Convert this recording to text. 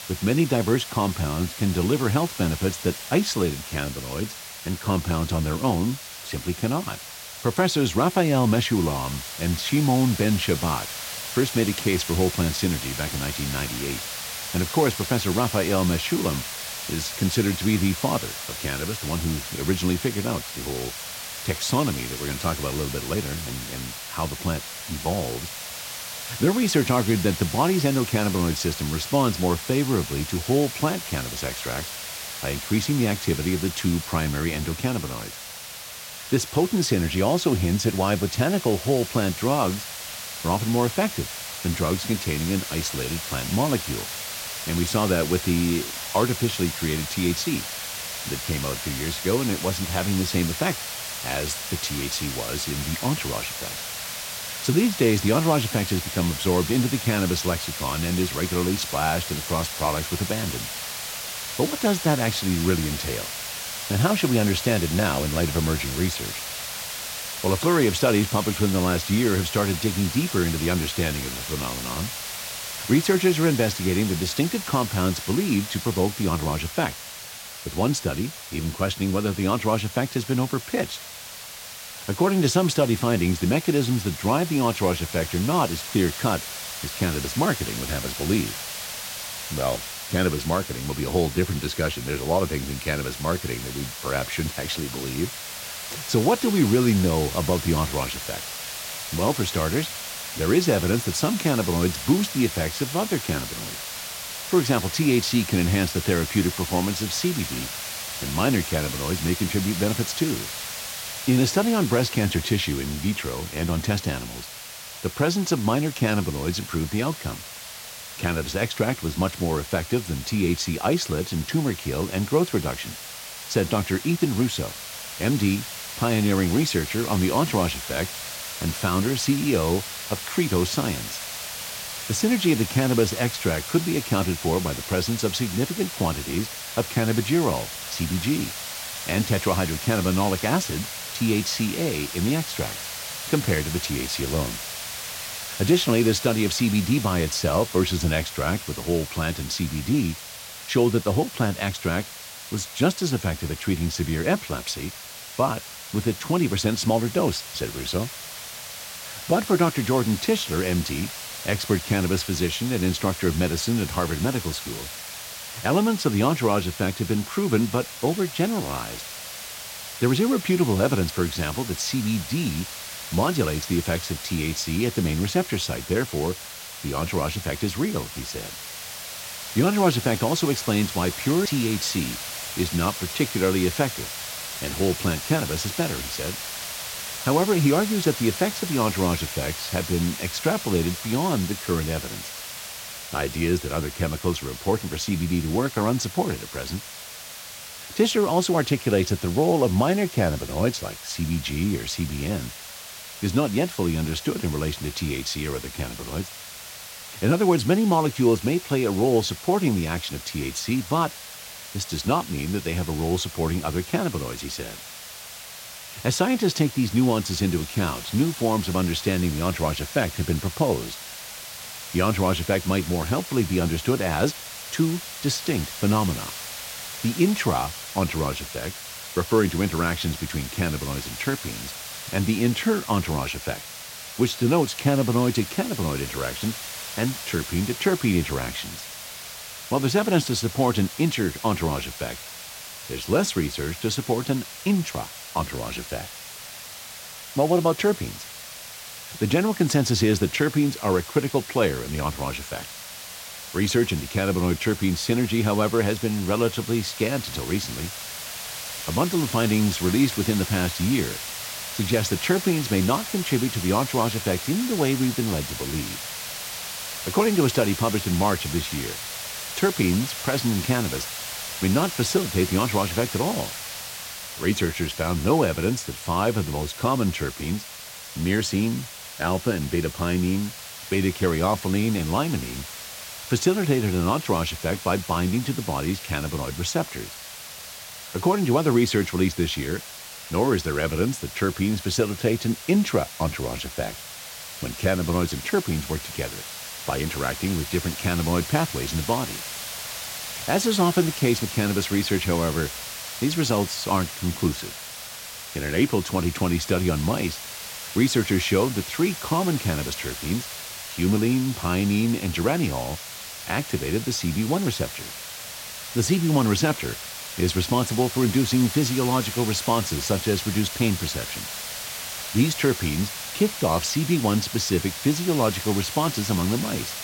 with many diverse compounds can deliver health benefits that isolated cannabinoids and compounds on their own simply cannot. Professors Raphael Meshulam and Shimon Ben Shabbat. First, made a case for whole plant synergy back in 1998. And of course, Professor Raphael Meshulam is considered to be the father of cannabis, the one who originally figured out the whole taxonomy that we're going to talk about a little bit later and, and how the plant evolves. Their research argued that the body's endocannabinoid system responds more favorably to whole plant cannabis extracts by increasing the activity of the two primary endocannabinoids. This potent synergy also hints at why botanical whole plant drugs. Are often more effective than drugs containing an isolated plant molecule. And we saw that with the artificially created THC that came out a few years ago, and it wasn't having the same effect as the THC was in the entourage effect. So these days, the entourage effect has become absorbed into the cannabis lexicon and is regularly splashed and across products with abandon. But what does that actually really entail? And how should we understand it now in light of emerging research? While well, a flurry of studies published within the last year have started digging deeper into the understanding of the phenomenon, researchers are investigating the distinctive compounds believed to provoke the entourage effect, with one study even questioning whether the entourage effect has been overpitched. According to some study findings, the mechanisms that drive the entourage effect are not as clear cut as cannabis marketing would have us believe. Well, cannabis marketing will be a whole different discussion. There's a lot of things in cannabis marketing that we perhaps shouldn't actually believe. So, what do we really know about the entourage effect? Well, for starters, there is evidence that some cannabinoids boost the effects of other cannabinoids. For example, THC can enhance the therapeutic performance of CBD, and minor cannabinoids may contribute benefits too. In a study on breast cancer tissue in vitro and on test animals, the presence of minor cannabinoids improved the outcome. Cannabis extract was much more effective than THC isolate in tumor kill and growth reduction, said Dr. Ethan Russo, MD. Pioneering researcher on the entourage effect and founder CEO of Credo Science, the synergy of the cannabis extract could be accounted for by the presence of significant quantities of cannabigerol (CBG) and tetrahydrocannabinolic acid (THCA) in the extract compared to the THC alone. Additionally, the study of CBD by itself versus an extract with the whole plant and CBD showed that the whole plant extract was just as effective at treating severe epilepsy, but with a 20% smaller dose, said Russo. But for Dr. Jordan Tischler, MT, expert cannabis physician and instructor of medicine at Harvard Medical School, elements of the entourage effect have been proven but overgeneralized. There is irreputable evidence, for example, that CBD modulates the effects of THC at the main receptor site. Therefore, the entourage effect is real, he said. The entourage effect also explains why pure THC is not particularly effective and whole plant cannabis is better he said. however he argues that the effects of the entourage effects have been extrapolated beyond the current evidence ideas that other chemicals are important for cbd to work are unsupported at present tischer also articulates that the role of minor cannabinoids like cbg or cbn is not yet fully understood in relation to thc or other cannabinoids. in other words many molecules may play a role supporting the action of thc but. This does not mean that they have a role supporting other cannabinoids, he said. As scientists take these nuances into account, new forms of understanding the entourage effect have been proposed. The entourage effect might more helpfully be understood as two distinct phenomena the intra entourage effect, referring to interactions between cannabinoids and terpenes, and the inter entourage effect, which denotes cannabinoid to cannabinoid interactions and terpene to terpene interactions while well, there's evidence to support an inter-entourage effect, there's less research to support an intra-entourage effect. well, what about terpenes? the general consensus is that terpenes are a critical player in the entourage effect. research into cannabinoid-terpene synergy, however, has been relatively scant until recently. a bundle of findings released within the past year suggest that terpenes may not contribute to the entourage effect in the way we've been led to believe. according to a study published in march of this year, terpenes present in cannabis may not facilitate the entourage effect at all the researchers found no evidence that five of the most common terpenes myrcene alpha and beta-pinene beta-caryophyllene and limonene facilitated an entourage effect by binding to the body's cannabinoid receptors according to other research released this year nor is there evidence that terpenes facilitate an intra-entourage effect when cannabinoids and terpenes work together by interacting with different cannabinoid pathways in the body. As is often the case with cannabis research however, these results aren't conclusive. In an April 2020 study on mice, researchers showed that three common cannabis terpenes, humulene, pinene, and geraniol, activated the CB1 receptor. The CB1 receptor is responsible for inducing physiological responses such as reduced pain perception these terpenes kicked off cb1-specific physiological responses among the mice